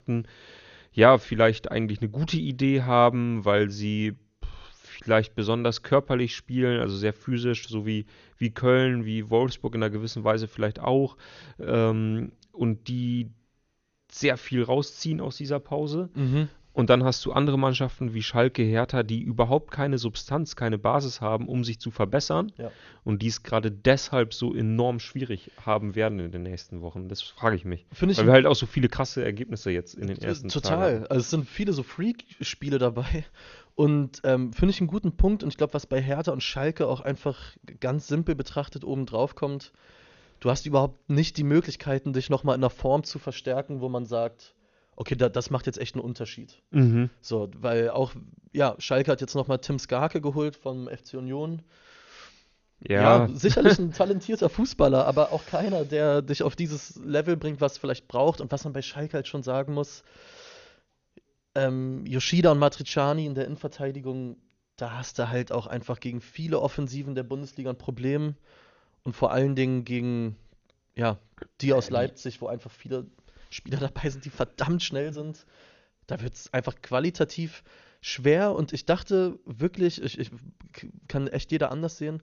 ja vielleicht eigentlich eine gute Idee haben, weil sie vielleicht besonders körperlich spielen, also sehr physisch, so wie, wie Köln, wie Wolfsburg in einer gewissen Weise vielleicht auch, ähm, und die sehr viel rausziehen aus dieser Pause. Mhm. Und dann hast du andere Mannschaften wie Schalke, Hertha, die überhaupt keine Substanz, keine Basis haben, um sich zu verbessern. Ja. Und die es gerade deshalb so enorm schwierig haben werden in den nächsten Wochen. Das frage ich mich. Ich Weil wir halt auch so viele krasse Ergebnisse jetzt in den ersten Wochen Total. Also es sind viele so Freak-Spiele dabei. Und ähm, finde ich einen guten Punkt. Und ich glaube, was bei Hertha und Schalke auch einfach ganz simpel betrachtet oben drauf kommt, du hast überhaupt nicht die Möglichkeiten, dich nochmal in einer Form zu verstärken, wo man sagt, Okay, da, das macht jetzt echt einen Unterschied. Mhm. So, weil auch ja, Schalke hat jetzt noch mal Tim Skarke geholt vom FC Union. Ja. ja. Sicherlich ein talentierter Fußballer, aber auch keiner, der dich auf dieses Level bringt, was vielleicht braucht und was man bei Schalke halt schon sagen muss. Ähm, Yoshida und Matriciani in der Innenverteidigung, da hast du halt auch einfach gegen viele Offensiven der Bundesliga ein Problem und vor allen Dingen gegen ja die aus Leipzig, wo einfach viele Spieler dabei sind, die verdammt schnell sind. Da wird es einfach qualitativ schwer. Und ich dachte wirklich, ich, ich kann echt jeder anders sehen.